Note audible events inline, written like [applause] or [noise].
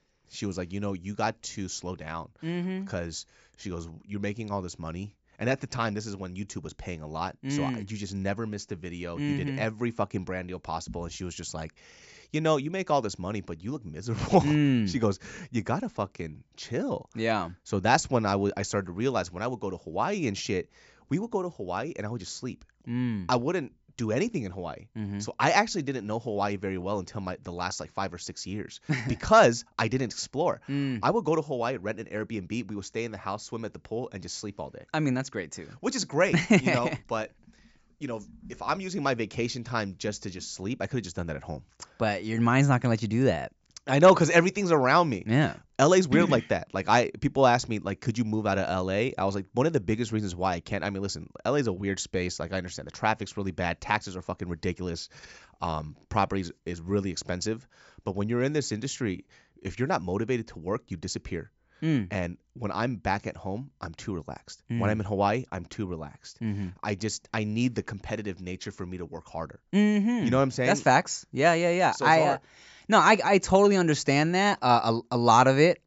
She was like, "You know, you got to slow down." Mm-hmm. Cuz she goes, "You're making all this money." And at the time this is when YouTube was paying a lot mm. so I, you just never missed a video mm-hmm. you did every fucking brand deal possible and she was just like you know you make all this money but you look miserable mm. [laughs] she goes you got to fucking chill yeah so that's when I would I started to realize when I would go to Hawaii and shit we would go to Hawaii and I would just sleep mm. I wouldn't do anything in Hawaii. Mm-hmm. So I actually didn't know Hawaii very well until my, the last like five or six years because [laughs] I didn't explore. Mm. I would go to Hawaii, rent an Airbnb, we would stay in the house, swim at the pool, and just sleep all day. I mean, that's great too. Which is great, you know? [laughs] but, you know, if I'm using my vacation time just to just sleep, I could have just done that at home. But your mind's not gonna let you do that i know because everything's around me yeah la's weird [laughs] like that like i people ask me like could you move out of la i was like one of the biggest reasons why i can't i mean listen la's a weird space like i understand the traffic's really bad taxes are fucking ridiculous um properties is really expensive but when you're in this industry if you're not motivated to work you disappear Mm. And when I'm back at home, I'm too relaxed. Mm. When I'm in Hawaii, I'm too relaxed. Mm-hmm. I just I need the competitive nature for me to work harder. Mm-hmm. You know what I'm saying? That's facts. Yeah, yeah, yeah. So I, far. Uh, no, I, I totally understand that. Uh, a, a lot of it,